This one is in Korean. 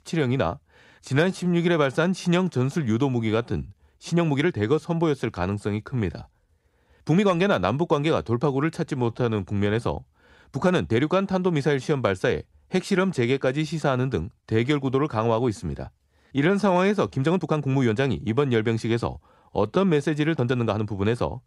17형이나 지난 16일에 발사한 신형 전술 유도무기 같은 신형 무기를 대거 선보였을 가능성이 큽니다. 북미 관계나 남북 관계가 돌파구를 찾지 못하는 국면에서 북한은 대륙간 탄도미사일 시험 발사에 핵실험 재개까지 시사하는 등 대결 구도를 강화하고 있습니다. 이런 상황에서 김정은 북한 국무위원장이 이번 열병식에서 어떤 메시지를 던졌는가 하는 부분에서